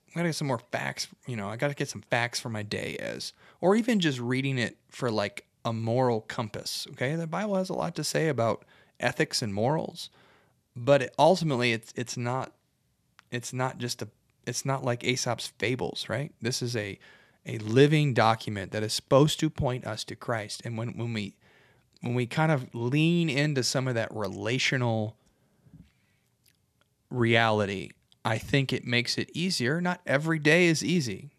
I got to get some more facts, you know. I got to get some facts for my day as or even just reading it for like a moral compass, okay? The Bible has a lot to say about ethics and morals, but it, ultimately it's it's not it's not just a it's not like Aesop's fables, right? This is a a living document that is supposed to point us to Christ. And when, when we when we kind of lean into some of that relational reality i think it makes it easier not every day is easy